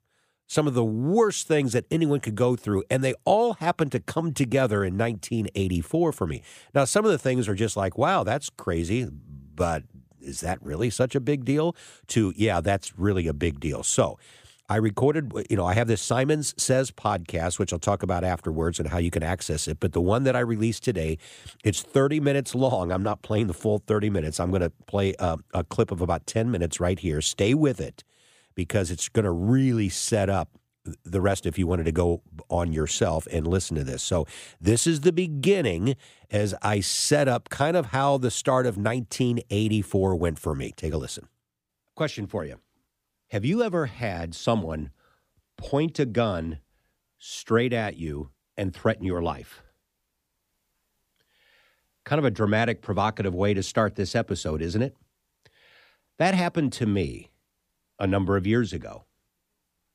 some of the worst things that anyone could go through and they all happened to come together in 1984 for me. Now, some of the things are just like, wow, that's crazy, but is that really such a big deal? To, yeah, that's really a big deal. So, I recorded, you know, I have this Simon's Says podcast, which I'll talk about afterwards, and how you can access it. But the one that I released today, it's thirty minutes long. I'm not playing the full thirty minutes. I'm going to play a, a clip of about ten minutes right here. Stay with it because it's going to really set up the rest. If you wanted to go on yourself and listen to this, so this is the beginning as I set up kind of how the start of 1984 went for me. Take a listen. Question for you. Have you ever had someone point a gun straight at you and threaten your life? Kind of a dramatic, provocative way to start this episode, isn't it? That happened to me a number of years ago.